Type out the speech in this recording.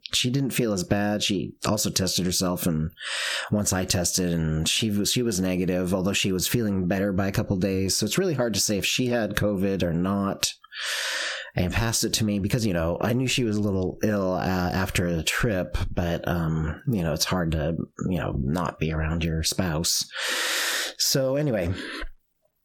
She didn't feel as bad. She also tested herself and once I tested and she was, she was negative, although she was feeling better by a couple of days. So it's really hard to say if she had COVID or not and passed it to me because, you know, I knew she was a little ill uh, after a trip, but, um, you know, it's hard to, you know, not be around your spouse. So anyway.